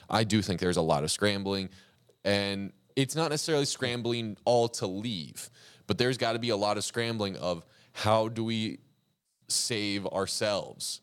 I do think there's a lot of scrambling and it's not necessarily scrambling all to leave but there's got to be a lot of scrambling of how do we save ourselves